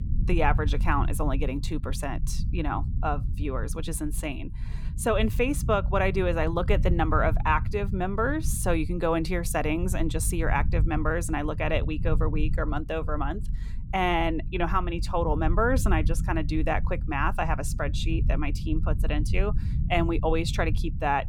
the average account is only getting 2% you know of viewers which is insane so in facebook what i do is i look at the number of active members so you can go into your settings and just see your active members and i look at it week over week or month over month and you know how many total members and i just kind of do that quick math i have a spreadsheet that my team puts it into and we always try to keep that